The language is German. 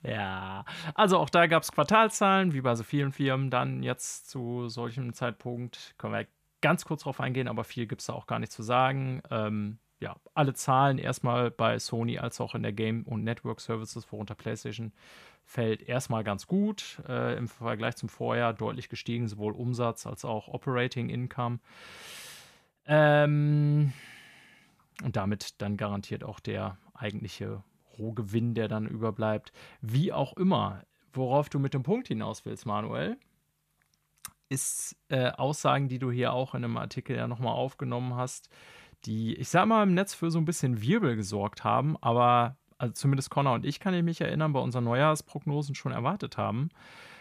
ja. Also auch da gab es Quartalzahlen, wie bei so vielen Firmen. Dann jetzt zu solchem Zeitpunkt können wir ganz kurz drauf eingehen, aber viel gibt es da auch gar nicht zu sagen. Ähm, ja, alle Zahlen, erstmal bei Sony als auch in der Game und Network Services, worunter PlayStation, fällt erstmal ganz gut. Äh, Im Vergleich zum Vorjahr deutlich gestiegen, sowohl Umsatz als auch Operating Income. Ähm. Und damit dann garantiert auch der eigentliche Rohgewinn, der dann überbleibt. Wie auch immer, worauf du mit dem Punkt hinaus willst, Manuel, ist äh, Aussagen, die du hier auch in einem Artikel ja nochmal aufgenommen hast, die, ich sag mal, im Netz für so ein bisschen Wirbel gesorgt haben, aber also zumindest Connor und ich, kann ich mich erinnern, bei unseren Neujahrsprognosen schon erwartet haben,